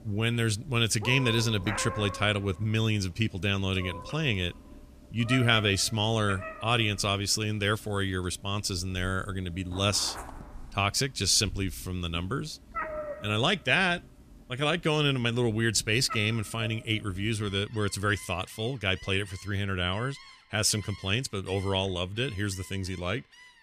when there's, when it's a game that isn't a big AAA title with millions of people downloading it and playing it, you do have a smaller audience, obviously, and therefore your responses in there are gonna be less toxic just simply from the numbers. And I like that. Like I like going into my little weird space game and finding eight reviews where the where it's very thoughtful. Guy played it for three hundred hours, has some complaints, but overall loved it. Here's the things he liked.